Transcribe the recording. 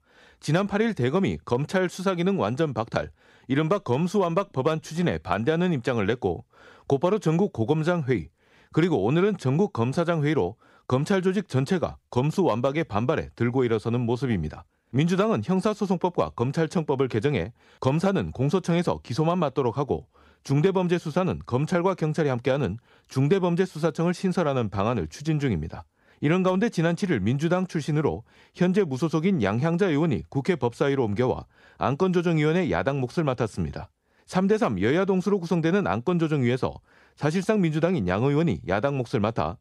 지난 8일 대검이 검찰 수사 기능 완전 박탈, 이른바 검수 완박 법안 추진에 반대하는 입장을 냈고 곧바로 전국 고검장 회의 그리고 오늘은 전국 검사장 회의로 검찰 조직 전체가 검수 완박에 반발해 들고 일어서는 모습입니다. 민주당은 형사소송법과 검찰청법을 개정해 검사는 공소청에서 기소만 맡도록 하고 중대범죄 수사는 검찰과 경찰이 함께하는 중대범죄수사청을 신설하는 방안을 추진 중입니다. 이런 가운데 지난 7일 민주당 출신으로 현재 무소속인 양향자 의원이 국회 법사위로 옮겨와 안건조정위원회 야당 몫을 맡았습니다. 3대 3 여야 동수로 구성되는 안건조정위에서 사실상 민주당인 양 의원이 야당 몫을 맡아